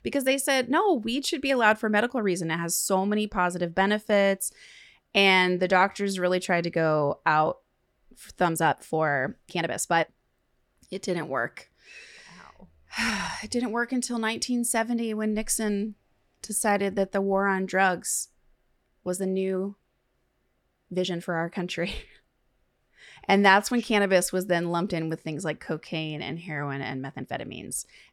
because they said, "No, weed should be allowed for medical reason. It has so many positive benefits." And the doctors really tried to go out for thumbs up for cannabis, but it didn't work. It didn't work until 1970 when Nixon decided that the war on drugs was the new vision for our country. And that's when cannabis was then lumped in with things like cocaine and heroin and methamphetamines.